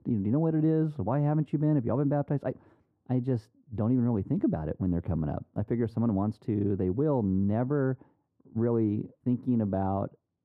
Do you know what it is? Why haven't you been? Have y'all been baptized? I I just don't even really think about it when they're coming up. I figure if someone wants to, they will. Never really thinking about